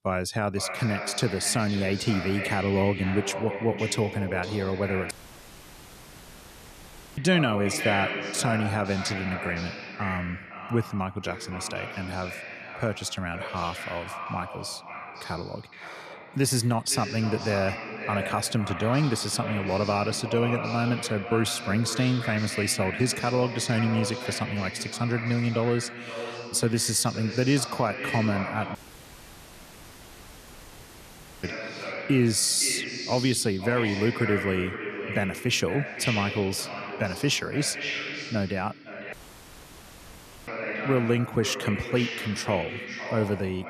by is how this connects to the Sony ATV catalog, and which what what we're talking about here, or whether it's we do know is that Sony have entered an agreement um, with the Michael Jackson estate and have purchased around half of Michael's catalog. This is not something that they're unaccustomed to doing this is something a lot of artists are doing at the moment so Bruce Springsteen famously sold his catalog to Sony Music for something like 600 million dollars so this is something that is quite common at the episode is obviously very lucratively beneficial to michael's beneficiaries no doubt but don't relinquish complete control over the